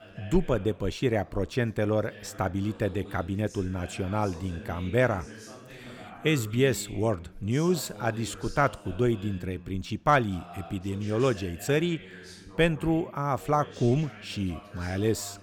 după depășirea procentelor stabilite de Cabinetul Național din Canberra. SBS World News a discutat cu doi dintre principalii epidemiologii țării pentru a afla cum și mai ales